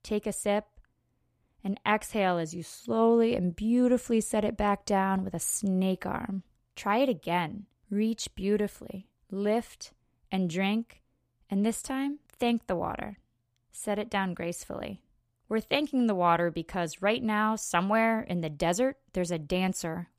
Take a sip. And exhale as you slowly and beautifully set it back down with a snake arm. Try it again. Reach beautifully. Lift and drink. And this time, thank the water. Set it down gracefully. We're thanking the water because right now, somewhere in the desert, there's a dancer